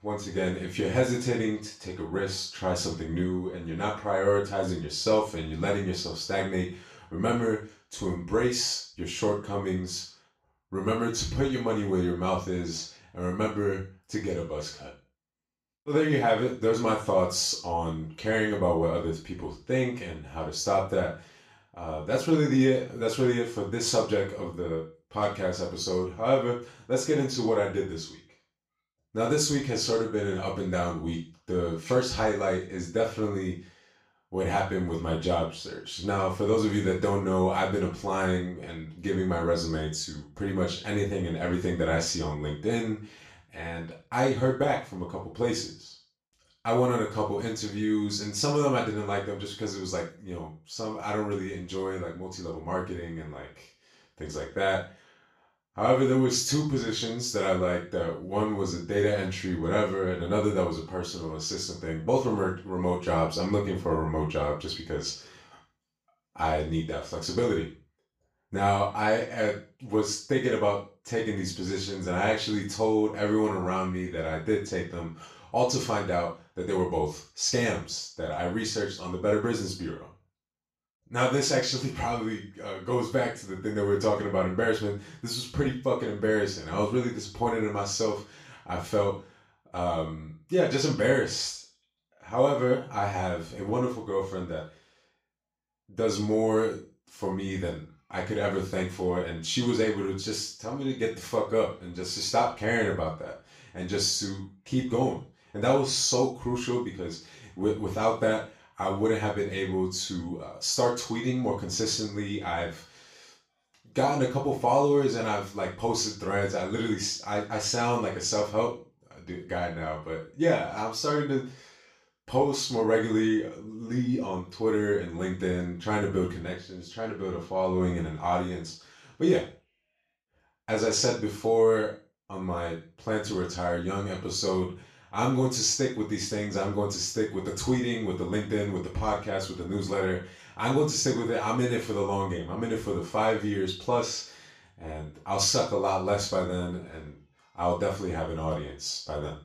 once again if you're hesitating to take a risk, try something new and you're not prioritizing yourself and you're letting yourself stagnate, remember to embrace your shortcomings. Remember to put your money where your mouth is and remember to get a bus cut. So well, there you have it. There's my thoughts on caring about what other people think and how to stop that. Uh, that's really the that's really it for this subject of the podcast episode. However, let's get into what I did this week. Now this week has sort of been an up and down week. The first highlight is definitely what happened with my job search. Now for those of you that don't know, I've been applying and giving my resume to pretty much anything and everything that I see on LinkedIn and i heard back from a couple places i went on a couple interviews and some of them i didn't like them just because it was like you know some i don't really enjoy like multi-level marketing and like things like that however there was two positions that i liked that uh, one was a data entry whatever and another that was a personal assistant thing both were remote jobs i'm looking for a remote job just because i need that flexibility now i uh, was thinking about Taking these positions, and I actually told everyone around me that I did take them, all to find out that they were both scams that I researched on the Better Business Bureau. Now, this actually probably uh, goes back to the thing that we were talking about embarrassment. This was pretty fucking embarrassing. I was really disappointed in myself. I felt, um, yeah, just embarrassed. However, I have a wonderful girlfriend that does more for me than i could ever thank for and she was able to just tell me to get the fuck up and just to stop caring about that and just to keep going and that was so crucial because w- without that i wouldn't have been able to uh, start tweeting more consistently i've gotten a couple followers and i've like posted threads i literally i, I sound like a self-help guy now but yeah i'm starting to Post more regularly on Twitter and LinkedIn, trying to build connections, trying to build a following and an audience. But yeah, as I said before on my Plan to Retire Young episode, I'm going to stick with these things. I'm going to stick with the tweeting, with the LinkedIn, with the podcast, with the newsletter. I'm going to stick with it. I'm in it for the long game. I'm in it for the five years plus, and I'll suck a lot less by then, and I'll definitely have an audience by then.